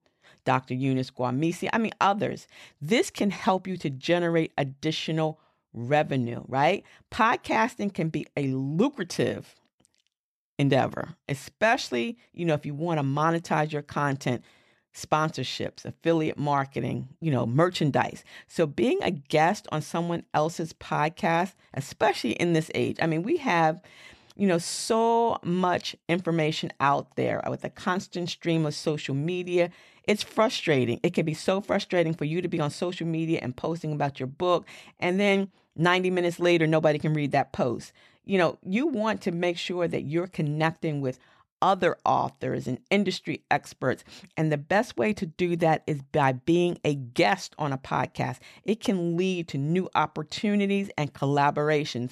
Dr. Eunice Guamisi, I mean, others. This can help you to generate additional revenue right podcasting can be a lucrative endeavor especially you know if you want to monetize your content sponsorships affiliate marketing you know merchandise so being a guest on someone else's podcast especially in this age i mean we have you know, so much information out there with a constant stream of social media. It's frustrating. It can be so frustrating for you to be on social media and posting about your book, and then 90 minutes later, nobody can read that post. You know, you want to make sure that you're connecting with other authors and industry experts and the best way to do that is by being a guest on a podcast it can lead to new opportunities and